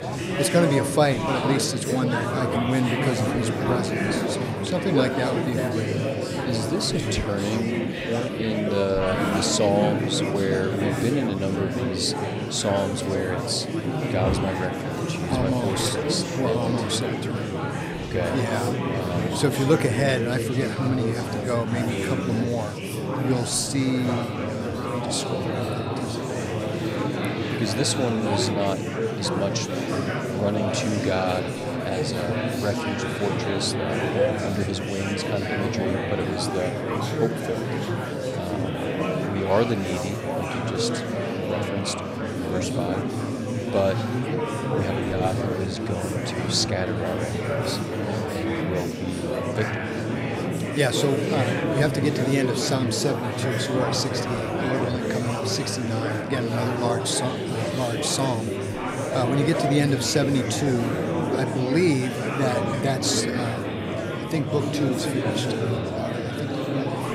it's going to be a fight but at least it's one that i can win because of his presence so something like that would be a good way to do it is this a turning point in the mm-hmm. in the psalms where we've been in a number of these psalms where it's god is my refuge he is almost, my fortress we're and... almost at a turning point okay yeah um, so if you look ahead and i forget how many you have to go maybe a couple of more You'll see. Uh, let me just scroll quickly. To um, because this one was not as much l- running to God as a refuge, a fortress, the uh, under His wings kind of imagery. But it was the hope filled. Um, we are the needy, like you just mm-hmm. referenced in verse five. But we have a God who is going to scatter our enemies, and will be the victor. Yeah, so uh, you have to get to the end of Psalm 72. So we're at 68. Lord willing, yeah. coming up 69. Again, another large, uh, large psalm. Uh, when you get to the end of 72, I believe that that's, uh, I think book two is finished. Okay. Out of, I think that, what are there?